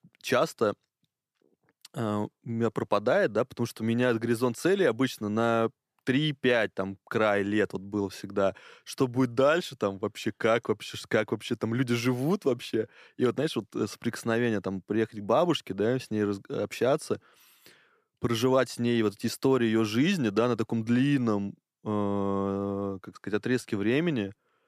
часто а, у меня пропадает, да, потому что меняют горизонт цели обычно на 3-5, там, край лет вот было всегда. Что будет дальше, там, вообще как, вообще как вообще там люди живут вообще. И вот, знаешь, вот соприкосновение, там, приехать к бабушке, да, с ней раз... общаться, Проживать с ней вот эти истории ее жизни, да, на таком длинном, э, как сказать, отрезке времени,